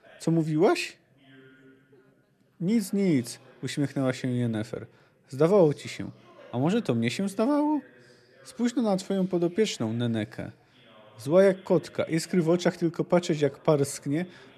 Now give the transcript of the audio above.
Co mówiłaś? Nic, nic uśmiechnęła się Jenefer. Zdawało ci się. A może to mnie się zdawało? Spójrz na, na twoją podopieczną nenekę. Zła jak kotka, iskry w oczach tylko patrzeć, jak parsknie,